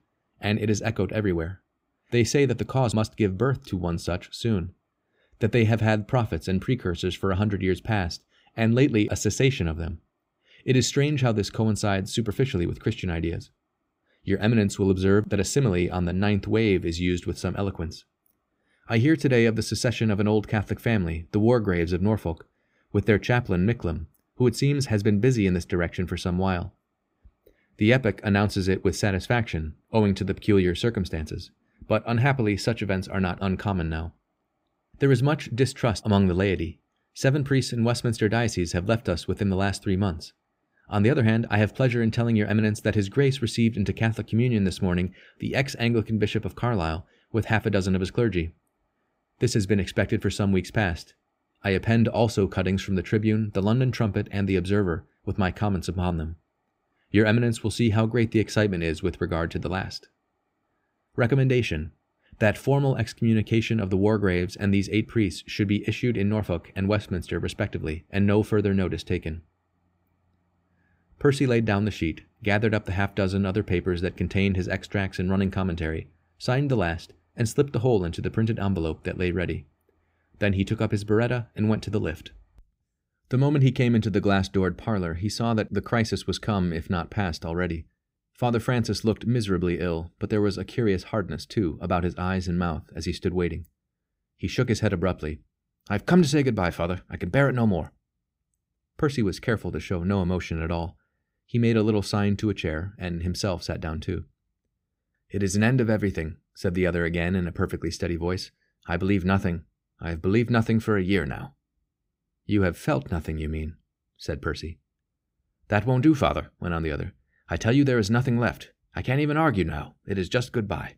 And it is echoed everywhere. They say that the cause must give birth to one such soon, that they have had prophets and precursors for a hundred years past, and lately a cessation of them. It is strange how this coincides superficially with Christian ideas. Your Eminence will observe that a simile on the ninth wave is used with some eloquence. I hear today of the secession of an old Catholic family, the Wargraves of Norfolk, with their chaplain, Micklem, who it seems has been busy in this direction for some while. The epic announces it with satisfaction, owing to the peculiar circumstances. But unhappily, such events are not uncommon now. There is much distrust among the laity. Seven priests in Westminster Diocese have left us within the last three months. On the other hand, I have pleasure in telling your eminence that His Grace received into Catholic communion this morning the ex-Anglican Bishop of Carlisle with half a dozen of his clergy. This has been expected for some weeks past. I append also cuttings from the Tribune, the London Trumpet, and the Observer with my comments upon them. Your Eminence will see how great the excitement is with regard to the last. Recommendation that formal excommunication of the Wargraves and these eight priests should be issued in Norfolk and Westminster respectively, and no further notice taken. Percy laid down the sheet, gathered up the half dozen other papers that contained his extracts and running commentary, signed the last, and slipped the whole into the printed envelope that lay ready. Then he took up his beretta and went to the lift. The moment he came into the glass-doored parlor, he saw that the crisis was come, if not past already. Father Francis looked miserably ill, but there was a curious hardness, too, about his eyes and mouth as he stood waiting. He shook his head abruptly. I've come to say goodbye, Father. I can bear it no more. Percy was careful to show no emotion at all. He made a little sign to a chair, and himself sat down, too. It is an end of everything, said the other again in a perfectly steady voice. I believe nothing. I have believed nothing for a year now. You have felt nothing, you mean, said Percy. That won't do, Father, went on the other. I tell you there is nothing left. I can't even argue now. It is just goodbye.